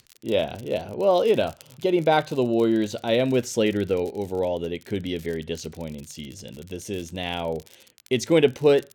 Yeah, yeah. Well, you know, getting back to the Warriors, I am with Slater though. Overall, that it could be a very disappointing season. That this is now, it's going to put